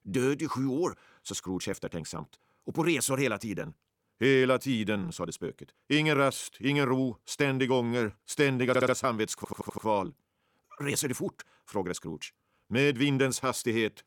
Död i sju år, sa Scrooge eftertänksamt, och på resor hela tiden. Hela tiden, sade spöket. Ingen rast, ingen ro. Ständig ånger, ständiga samvetskval. Reser du fort, frågade Scrooge. Med vindens hastighet,